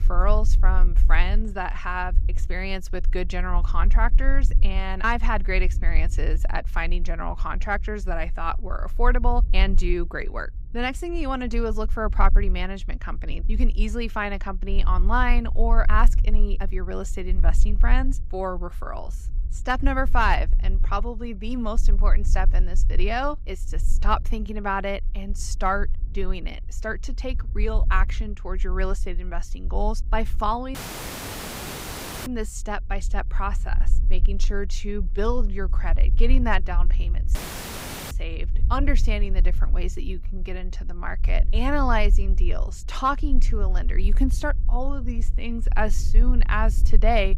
from friends that have experience with good general contractors and I've had great experiences at finding general contractors that I thought were affordable and do great work. The next thing you want to do is look for a property management company. You can easily find a company online or ask any of your real estate investing friends for referrals. Step number five, and probably the most important step in this video, is to stop thinking about it and start doing it. Start to take real action towards your real estate investing goals by following this step by step process, making sure to build your credit, getting that down payment saved, understanding the different ways that you can get into the market, analyzing deals, talking to a lender. You can start all of these things as soon as today.